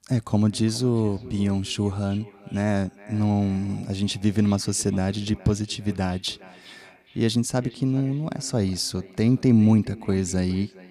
É como diz o Byung-Chul Han, né? Num, a gente vive numa sociedade de positividade. E a gente sabe que não, não é só isso. Tem, tem muita coisa aí